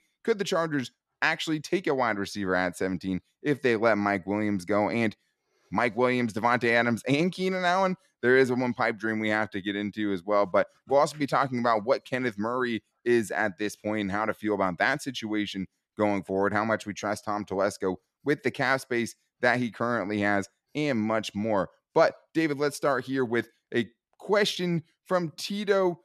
could the Chargers actually take a wide receiver at 17 if they let Mike Williams go? And Mike Williams, Devonte Adams, and Keenan Allen, there is a one pipe dream we have to get into as well. But we'll also be talking about what Kenneth Murray is at this point and how to feel about that situation going forward, how much we trust Tom Telesco. With the cap space that he currently has and much more. But David, let's start here with a question from Tito.